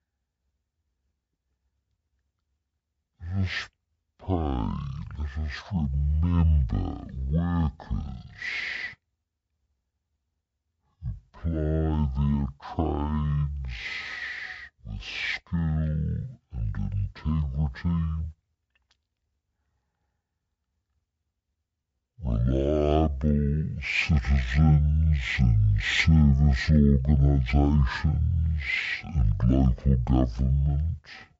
Let us pray, let us remember workers who ply their trades with skill and integrity, reliable citizens and service organizations and local government,